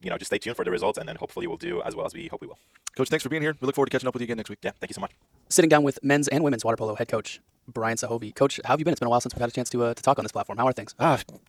you know just stay tuned for the results and and hopefully we'll do as well as we hope we will coach thanks for being here we look forward to catching up with you again next week yeah thank you so much sitting down with men's and women's water polo head coach Brian Sahovi, Coach, how have you been? It's been a while since we've had a chance to uh, to talk on this platform. How are things? Ah, uh,